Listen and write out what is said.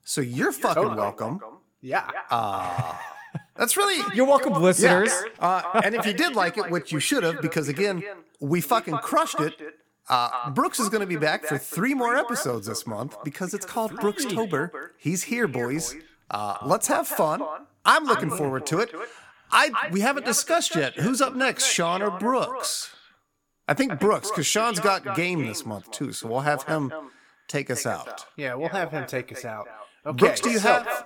so you're fucking totally. welcome yeah, uh, that's really you're welcome, listeners. Yeah. Uh, and if you did like it, which you should have, because again, we fucking crushed it. Uh, Brooks is going to be back for three more episodes this month because it's called Brooks Tober. He's here, boys. Uh, let's have fun. I'm looking mm-hmm. forward to it. I we haven't discussed yet. Who's up next, Sean or Brooks? I think Brooks because Sean's got game this month too. So we'll have him take us out. Yeah, we'll have him take us out. Okay, Brooks, do you so have